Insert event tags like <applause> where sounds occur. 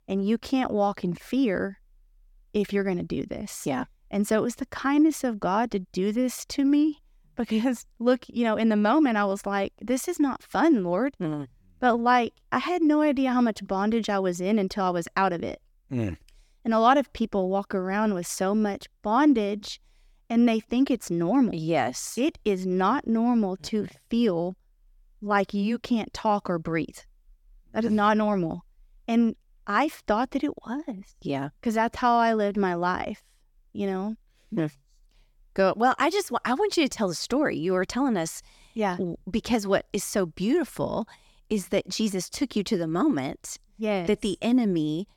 and you can't walk in fear if you're going to do this. Yeah. And so it was the kindness of God to do this to me because look you know in the moment i was like this is not fun lord mm. but like i had no idea how much bondage i was in until i was out of it mm. and a lot of people walk around with so much bondage and they think it's normal yes it is not normal to mm. feel like you can't talk or breathe that is <laughs> not normal and i thought that it was yeah cuz that's how i lived my life you know mm. Go, well i just i want you to tell the story you were telling us yeah because what is so beautiful is that jesus took you to the moment yeah that the enemy